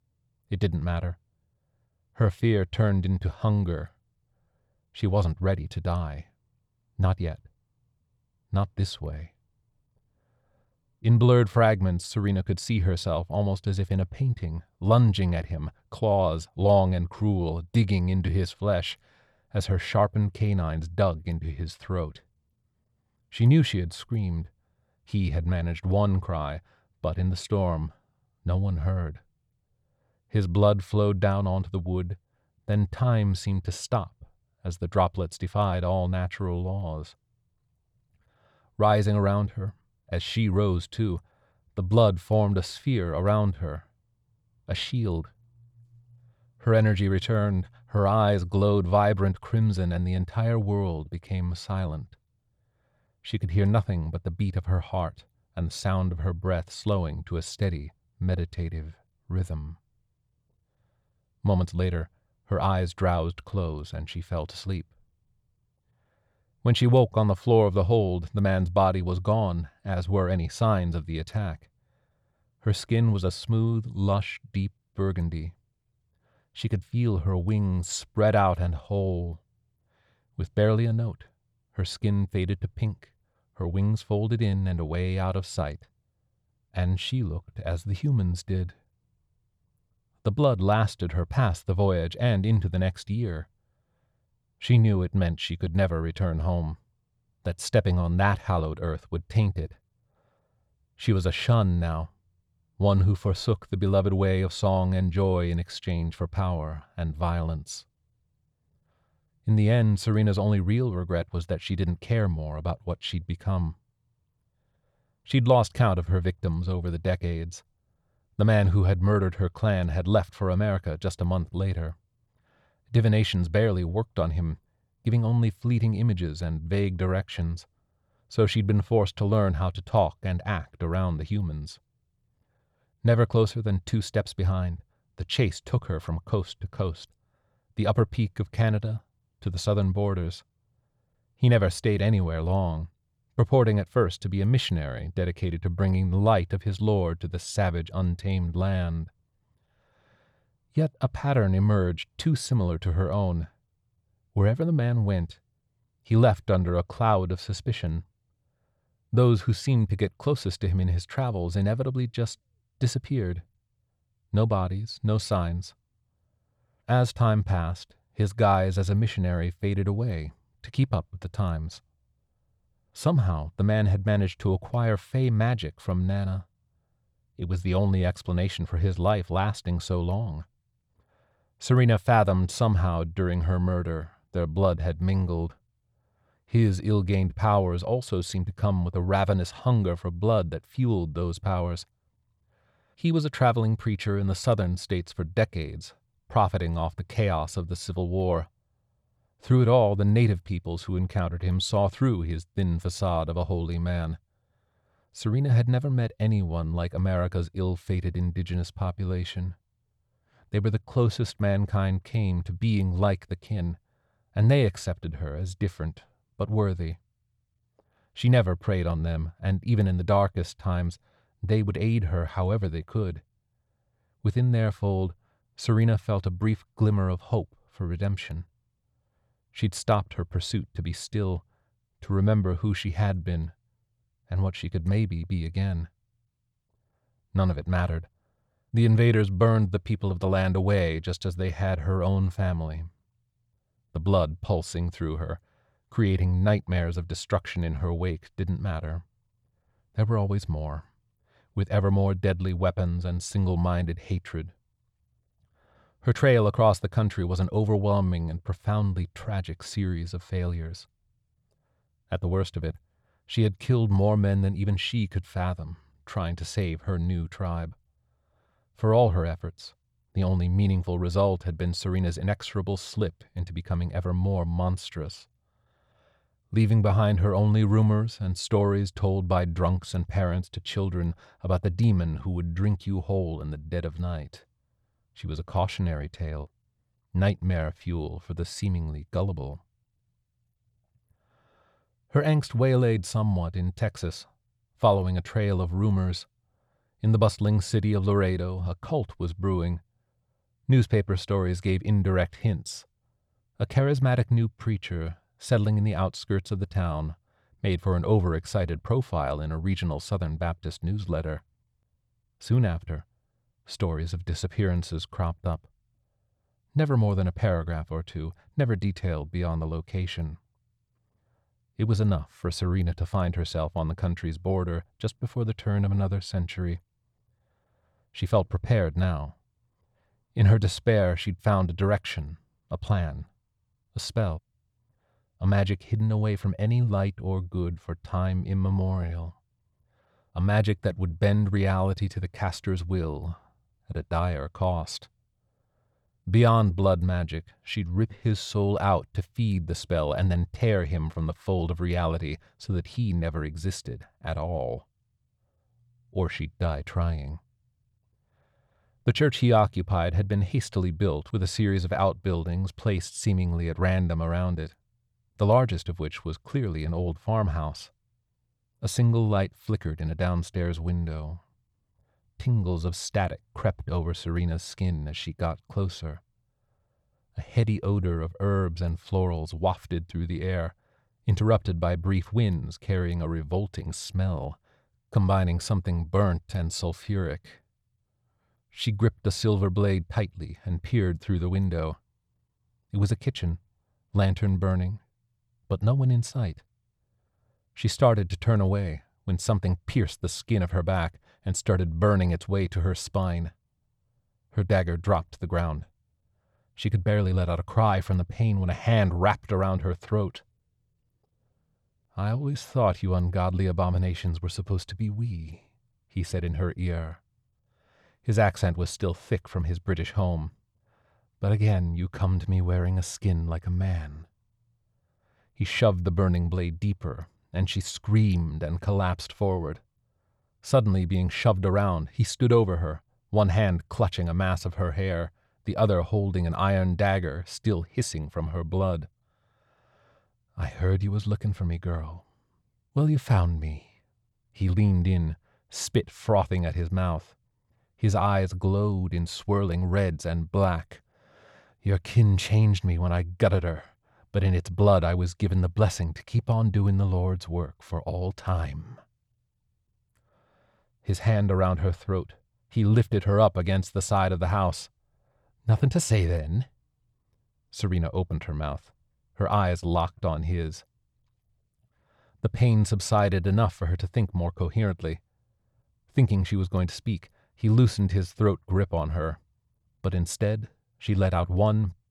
It didn't matter. Her fear turned into hunger. She wasn't ready to die. Not yet. Not this way. In blurred fragments, Serena could see herself almost as if in a painting, lunging at him, claws, long and cruel, digging into his flesh, as her sharpened canines dug into his throat. She knew she had screamed. He had managed one cry, but in the storm, no one heard. His blood flowed down onto the wood, then time seemed to stop as the droplets defied all natural laws. Rising around her, as she rose too, the blood formed a sphere around her, a shield. Her energy returned, her eyes glowed vibrant crimson, and the entire world became silent. She could hear nothing but the beat of her heart and the sound of her breath slowing to a steady, meditative rhythm. Moments later, her eyes drowsed close, and she fell to sleep. When she woke on the floor of the hold the man's body was gone, as were any signs of the attack. Her skin was a smooth, lush, deep burgundy. She could feel her wings spread out and whole. With barely a note, her skin faded to pink, her wings folded in and away out of sight, and she looked as the humans did. The blood lasted her past the voyage and into the next year. She knew it meant she could never return home, that stepping on that hallowed earth would taint it. She was a shun now, one who forsook the beloved way of song and joy in exchange for power and violence. In the end, Serena's only real regret was that she didn't care more about what she'd become. She'd lost count of her victims over the decades. The man who had murdered her clan had left for America just a month later divinations barely worked on him giving only fleeting images and vague directions so she'd been forced to learn how to talk and act around the humans. never closer than two steps behind the chase took her from coast to coast the upper peak of canada to the southern borders he never stayed anywhere long purporting at first to be a missionary dedicated to bringing the light of his lord to the savage untamed land. Yet a pattern emerged too similar to her own. Wherever the man went, he left under a cloud of suspicion. Those who seemed to get closest to him in his travels inevitably just disappeared. No bodies, no signs. As time passed, his guise as a missionary faded away to keep up with the times. Somehow the man had managed to acquire Fay magic from Nana. It was the only explanation for his life lasting so long. Serena fathomed somehow during her murder their blood had mingled. His ill-gained powers also seemed to come with a ravenous hunger for blood that fueled those powers. He was a traveling preacher in the southern states for decades, profiting off the chaos of the Civil War. Through it all, the native peoples who encountered him saw through his thin facade of a holy man. Serena had never met anyone like America's ill-fated indigenous population. They were the closest mankind came to being like the kin, and they accepted her as different, but worthy. She never preyed on them, and even in the darkest times, they would aid her however they could. Within their fold, Serena felt a brief glimmer of hope for redemption. She'd stopped her pursuit to be still, to remember who she had been, and what she could maybe be again. None of it mattered. The invaders burned the people of the land away just as they had her own family. The blood pulsing through her, creating nightmares of destruction in her wake, didn't matter. There were always more, with ever more deadly weapons and single-minded hatred. Her trail across the country was an overwhelming and profoundly tragic series of failures. At the worst of it, she had killed more men than even she could fathom, trying to save her new tribe. For all her efforts, the only meaningful result had been Serena's inexorable slip into becoming ever more monstrous. Leaving behind her only rumors and stories told by drunks and parents to children about the demon who would drink you whole in the dead of night, she was a cautionary tale, nightmare fuel for the seemingly gullible. Her angst waylaid somewhat in Texas, following a trail of rumors. In the bustling city of Laredo, a cult was brewing. Newspaper stories gave indirect hints. A charismatic new preacher, settling in the outskirts of the town, made for an overexcited profile in a regional Southern Baptist newsletter. Soon after, stories of disappearances cropped up. Never more than a paragraph or two, never detailed beyond the location. It was enough for Serena to find herself on the country's border just before the turn of another century. She felt prepared now. In her despair she'd found a direction, a plan, a spell. A magic hidden away from any light or good for time immemorial. A magic that would bend reality to the caster's will, at a dire cost. Beyond blood magic, she'd rip his soul out to feed the spell and then tear him from the fold of reality so that he never existed at all. Or she'd die trying. The church he occupied had been hastily built, with a series of outbuildings placed seemingly at random around it, the largest of which was clearly an old farmhouse. A single light flickered in a downstairs window. Tingles of static crept over Serena's skin as she got closer. A heady odor of herbs and florals wafted through the air, interrupted by brief winds carrying a revolting smell, combining something burnt and sulphuric. She gripped the silver blade tightly and peered through the window. It was a kitchen, lantern burning, but no one in sight. She started to turn away when something pierced the skin of her back and started burning its way to her spine. Her dagger dropped to the ground. She could barely let out a cry from the pain when a hand wrapped around her throat. I always thought you ungodly abominations were supposed to be we, he said in her ear. His accent was still thick from his British home. But again, you come to me wearing a skin like a man. He shoved the burning blade deeper, and she screamed and collapsed forward. Suddenly, being shoved around, he stood over her, one hand clutching a mass of her hair, the other holding an iron dagger still hissing from her blood. I heard you was looking for me, girl. Well, you found me. He leaned in, spit frothing at his mouth. His eyes glowed in swirling reds and black. Your kin changed me when I gutted her, but in its blood I was given the blessing to keep on doing the Lord's work for all time. His hand around her throat, he lifted her up against the side of the house. Nothing to say then? Serena opened her mouth. Her eyes locked on his. The pain subsided enough for her to think more coherently. Thinking she was going to speak, he loosened his throat grip on her, but instead she let out one